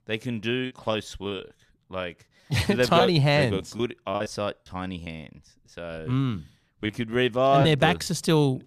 They can do close work. Like so tiny got, hands. They've got good eyesight. Tiny hands. So. Mm we could revive and their backs the, are still